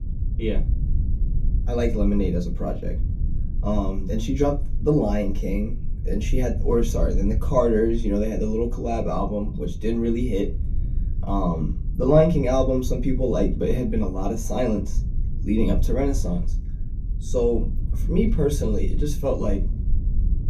Yeah. I liked lemonade as a project. Um, then she dropped the Lion King. Then she had, or sorry, then the Carters, you know, they had the little collab album, which didn't really hit. Um, the Lion King album, some people liked, but it had been a lot of silence leading up to Renaissance. So for me personally, it just felt like,